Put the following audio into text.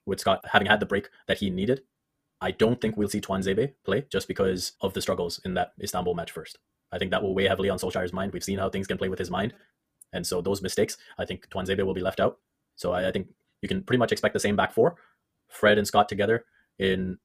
with Scott having had the break that he needed. I don't think we'll see Twan Zebe play just because of the struggles in that Istanbul match first. I think that will weigh heavily on Solskjaer's mind. We've seen how things can play with his mind. And so those mistakes, I think Twanzebe will be left out. So I, I think you can pretty much expect the same back four, Fred and Scott together in